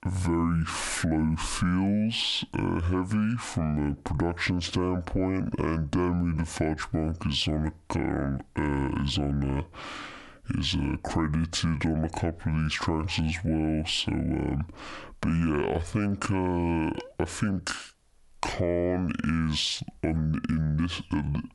very flow feels uh, heavy from a production standpoint, and Demi the the Monk is on a, uh, is on a, is uh, credited on a couple of these tracks as well. So, um, but yeah, I think uh, I think Khan is on in this